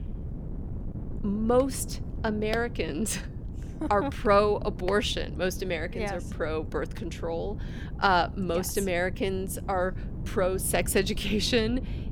most. Americans are pro abortion. Most Americans yes. are pro birth control. Uh, most yes. Americans are pro sex education.